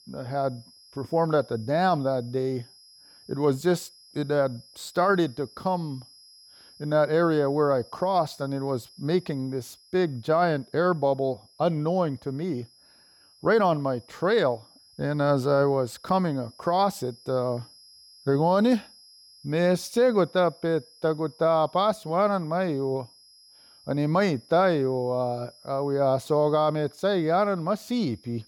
had performed at the dam that day, it was just it had started to come in that area where I crossed and it was making this big giant air bubble unknowing to me. Right on my trail. And as I was coming across it, uh on nii mõni ta ju uh, au ja sooga , me saime aru , mis see